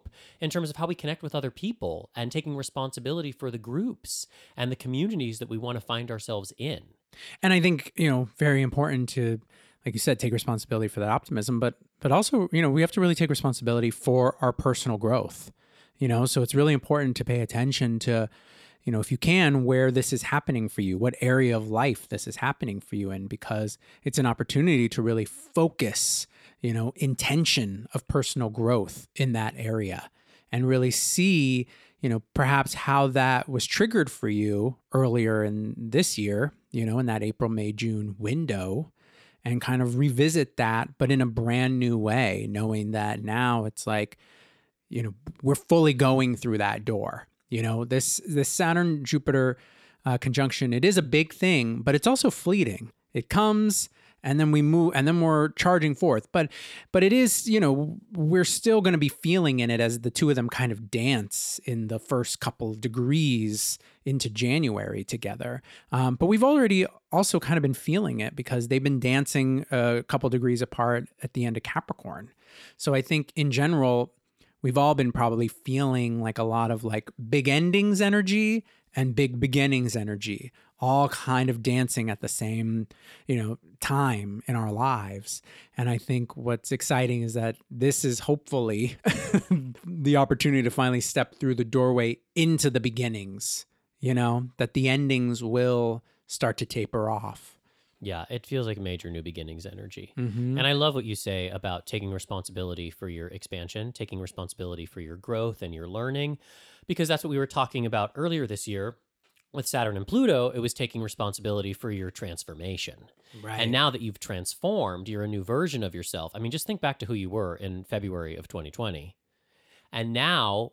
in terms of how we connect with other people and taking responsibility for the groups and the communities that we want to find ourselves in. And I think, you know, very important to like you said take responsibility for that optimism, but but also, you know, we have to really take responsibility for our personal growth. You know, so it's really important to pay attention to you know, if you can, where this is happening for you, what area of life this is happening for you in, because it's an opportunity to really focus, you know, intention of personal growth in that area and really see, you know, perhaps how that was triggered for you earlier in this year, you know, in that April, May, June window and kind of revisit that, but in a brand new way, knowing that now it's like, you know, we're fully going through that door you know this this Saturn Jupiter uh, conjunction it is a big thing but it's also fleeting it comes and then we move and then we're charging forth but but it is you know we're still going to be feeling in it as the two of them kind of dance in the first couple of degrees into January together um, but we've already also kind of been feeling it because they've been dancing a couple degrees apart at the end of Capricorn so i think in general we've all been probably feeling like a lot of like big endings energy and big beginnings energy all kind of dancing at the same you know time in our lives and i think what's exciting is that this is hopefully the opportunity to finally step through the doorway into the beginnings you know that the endings will start to taper off yeah, it feels like a major new beginnings energy. Mm-hmm. And I love what you say about taking responsibility for your expansion, taking responsibility for your growth and your learning, because that's what we were talking about earlier this year with Saturn and Pluto. It was taking responsibility for your transformation. Right. And now that you've transformed, you're a new version of yourself. I mean, just think back to who you were in February of 2020. And now.